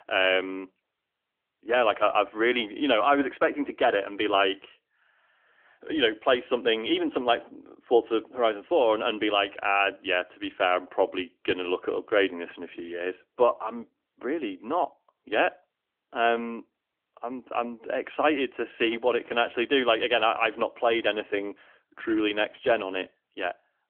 Um, yeah, like I, I've really, you know, I was expecting to get it and be like, you know, play something, even something like Forza Horizon 4 and, and be like, uh, yeah, to be fair, I'm probably gonna look at upgrading this in a few years, but I'm really not. Yeah, um, I'm, I'm excited to see what it can actually do. Like again, I, I've not played anything truly next gen on it yet,